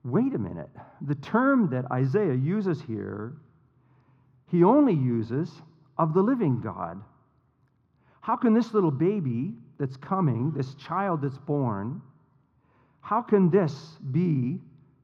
Wait a minute. The term that Isaiah uses here, he only uses of the living God. How can this little baby that's coming, this child that's born, how can this be